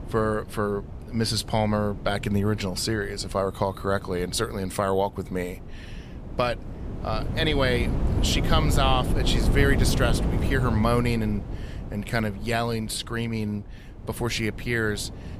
for for Missus Palmer back in the original series, if I recall correctly, and certainly in Fire Walk with Me. But uh, anyway, she comes off and she's very distressed. We hear her moaning and and kind of yelling, screaming before she appears.